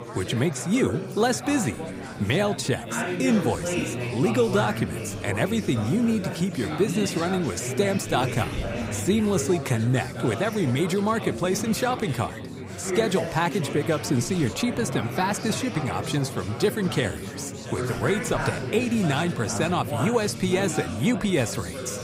which makes you less busy. Mail checks, invoices, legal documents, and everything you need to keep your business running with Stamps.com. Seamlessly connect with every major marketplace and shopping cart. Schedule package pickups and see your cheapest and fastest shipping options from different carriers with rates up to 89% off USPS and UPS rates